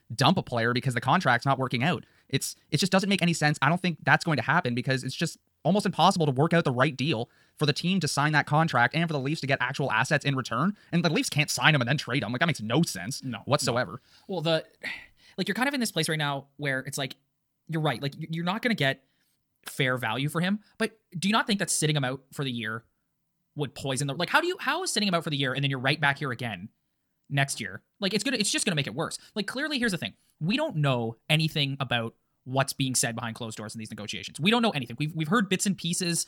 dump a player because the contract's not working out it's it just doesn't make any sense I don't think that's going to happen because it's just Almost impossible to work out the right deal for the team to sign that contract and for the Leafs to get actual assets in return. And the Leafs can't sign them and then trade them. Like that makes no sense. No. Whatsoever. No. Well, the like you're kind of in this place right now where it's like you're right. Like you're not gonna get fair value for him. But do you not think that sitting him out for the year? would poison the like how do you how is sitting him out for the year and then you're right back here again next year like it's going it's just gonna make it worse like clearly here's the thing we don't know anything about what's being said behind closed doors in these negotiations we don't know anything we've we've heard bits and pieces